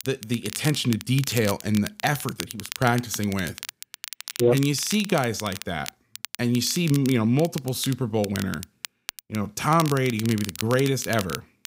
the the attention to detail and the effort that he was practicing with yeah. and you see guys like that and you see you know multiple Super Bowl winner you know Tom Brady' maybe the greatest ever